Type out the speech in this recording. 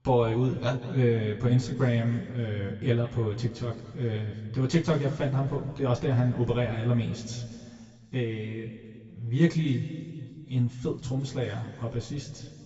Boy ud ja? uh, på Instagram uh, eller på TikTok. Uh, det var TikTok, jeg fandt ham på. Det er også der, han opererer allermest. Uh, virkelig en fed tromslager og bassist.